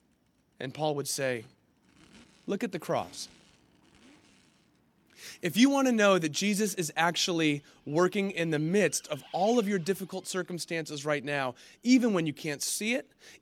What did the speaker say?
and paul would say look at the cross if you want to know that Jesus is actually working in the midst of all of your difficult circumstances right now, even when you can't see it,